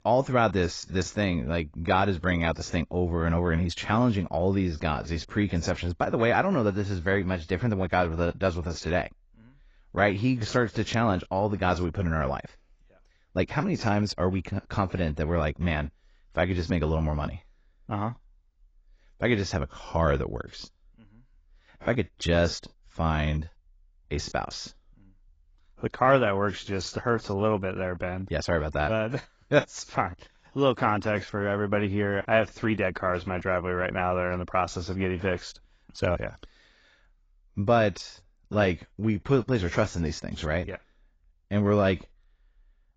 all throughout this this thing, like God is bringing out this thing over and over, and he's challenging all these gods, these preconceptions. By the way, I don't know that this is very much different than what God with a, does with us today, mm-hmm. right? He starts to challenge all the gods that we put in our life. Yeah. Like, how many times are we confident that we're like, man, if I could just make a little more money? Uh huh. If I could just have a car that works, mm-hmm. if I could just find a spouse. The car that works just hurts a little bit there, Ben. Yeah, sorry about that. that's fine A little context for everybody here I have three dead cars in my driveway right now that're in the process of getting fixed so yeah but like we put place our trust in these things right Yeah. and we're like